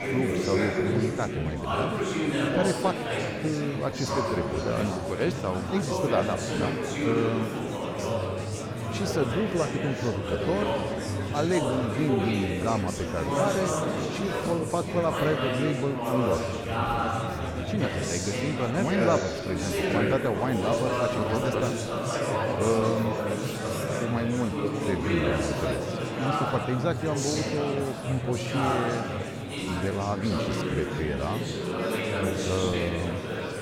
club sau e o comunitate mai degrabă, care fac. Aceste treburi, da? În București sau? Există, da, da. Da. da. Uh, și să duc la câte un producător, aleg un vin din gama pe care o are și îl fol- fac pe la private label al lor. Cine da. să ăștia? găsim pe net? Wine pe... Lovers, spre exemplu, comunitatea Wine Lover, Wine Lover face uh-huh, chestia uh-huh. asta uh, cu mai multe vinuri, am înțeles. Nu știu foarte exact, eu am băut o crâmpoșie de la Vinci, cred că era. Uh,